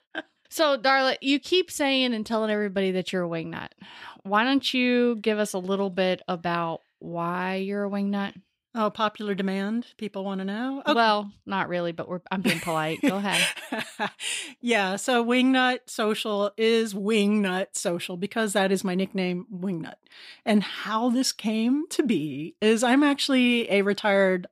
so, Darla, you keep saying and telling everybody that you're a wingnut. Why don't you give us a little bit about why you're a wingnut? Oh, popular demand. People want to know. Okay. Well, not really, but we're, I'm being polite. go ahead. yeah. So Wingnut Social is Wingnut Social because that is my nickname, Wingnut. And how this came to be is I'm actually a retired